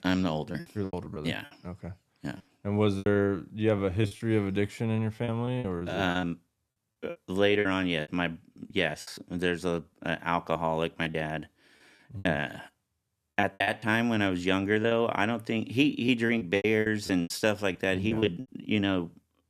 i'm the older you're the older brother yeah okay yeah and was there do you have a history of addiction in your family or is there... um later on yes my yes there's a an alcoholic my dad mm-hmm. uh, at that time when i was younger though i don't think he, he drank beers and stuff like that he yeah. would you know